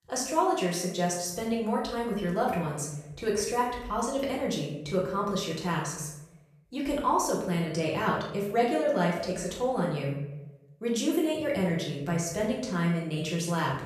Astrologers suggest spending more time with your loved ones to extract positive energy to accomplish your tasks. You can also plan a day out if regular life takes a toll on you. Rejuvenate your energy by spending time in nature's lap.